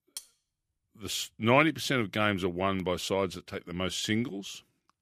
the 90% of games are won by sides that take the most singles